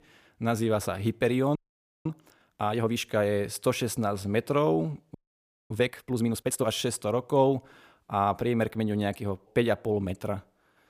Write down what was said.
nazýva sa Hyperion a jeho výška je 116 metrov, vek plus minus 500 až 600 rokov a priemer kmeňu nejakého 5,5 metra.